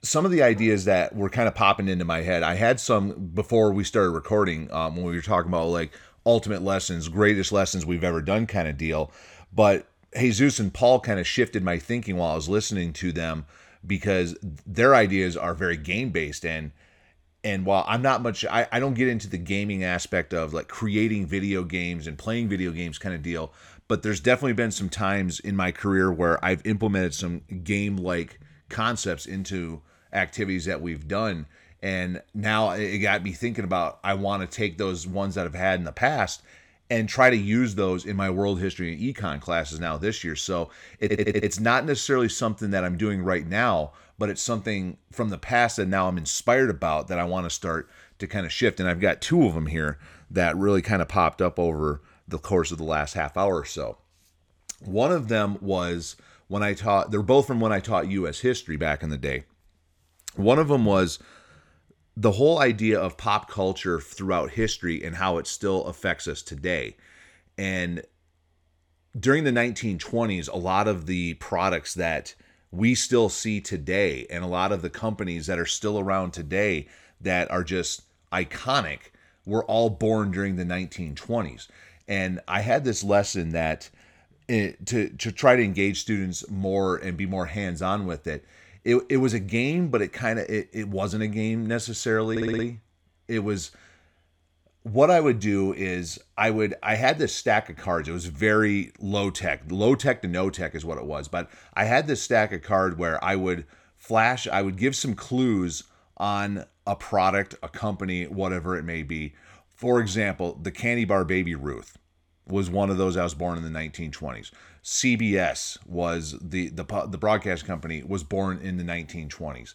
some of the ideas that were kind of popping into my head i had some before we started recording um, when we were talking about like ultimate lessons greatest lessons we've ever done kind of deal but jesus and paul kind of shifted my thinking while i was listening to them because their ideas are very game-based and and while i'm not much i, I don't get into the gaming aspect of like creating video games and playing video games kind of deal but there's definitely been some times in my career where i've implemented some game-like concepts into Activities that we've done. And now it got me thinking about I want to take those ones that I've had in the past and try to use those in my world history and econ classes now this year. So it's not necessarily something that I'm doing right now, but it's something from the past that now I'm inspired about that I want to start to kind of shift. And I've got two of them here that really kind of popped up over the course of the last half hour or so. One of them was when I taught, they're both from when I taught US history back in the day one of them was the whole idea of pop culture throughout history and how it still affects us today and during the 1920s a lot of the products that we still see today and a lot of the companies that are still around today that are just iconic were all born during the 1920s and i had this lesson that to to try to engage students more and be more hands on with it it, it was a game but it kind of it, it wasn't a game necessarily it was what i would do is i would i had this stack of cards it was very low tech low tech to no tech is what it was but i had this stack of cards where i would flash i would give some clues on a product a company whatever it may be for example the candy bar baby ruth was one of those I was born in the 1920s. CBS was the the the broadcast company was born in the 1920s.